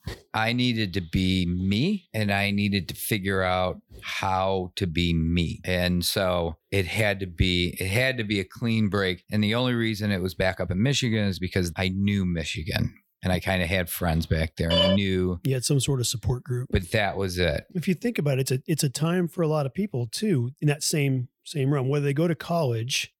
I needed to be me and I needed to figure out how to be me. And so it had to be it had to be a clean break and the only reason it was back up in Michigan is because I knew Michigan and I kind of had friends back there and I knew he had some sort of support group but that was it if you think about it it's a, it's a time for a lot of people too in that same same room whether they go to college